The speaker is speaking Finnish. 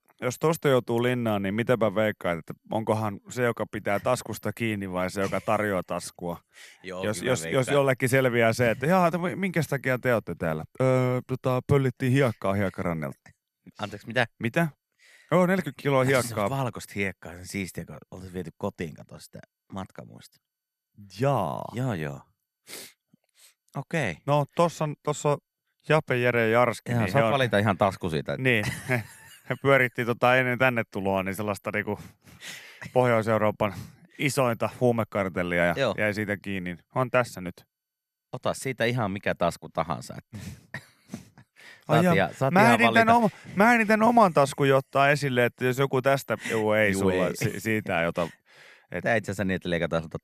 Jos tosta joutuu linnaan, niin mitäpä veikkaat, että onkohan se, joka pitää taskusta kiinni vai se, joka tarjoaa taskua. joo, jos, jos, jos jollekin selviää se, että minkä takia te olette täällä. Öö, tota, pöllittiin hiekkaa hiekkarannelta. Anteeksi, mitä? Mitä? Joo, no, 40 kiloa Anteeksi, hiekkaa. Olet valkoista hiekkaa, sen siistiä, kun olette viety kotiin, katoa sitä Jaa. Jao, Joo. Joo, joo. Okei. Okay. No, tossa on... Tossa... Ja Jere Jarski. Ja, niin saat valita ihan tasku siitä. Niin. He pyöritti tota ennen tänne tuloa niin sellaista niinku Pohjois-Euroopan isointa huumekartellia ja Joo. jäi siitä kiinni. On tässä nyt. Ota siitä ihan mikä tasku tahansa. Että... oh mä en oma, oman tasku jotta esille, että jos joku tästä johu, ei, sulla ei siitä. jotta jota... Et... itse asiassa niin, että leikataan